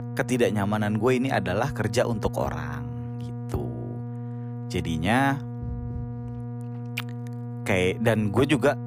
ketidaknyamanan gue ini adalah kerja untuk orang gitu, jadinya kayak dan gue juga